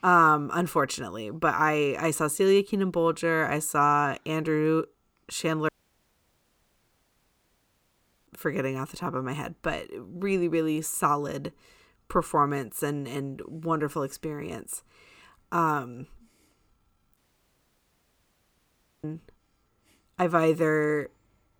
Um, unfortunately. But I I saw Celia Keenan Bolger, I saw Andrew Chandler forgetting off the top of my head. But really, really solid performance and, and wonderful experience. Um gone, I've either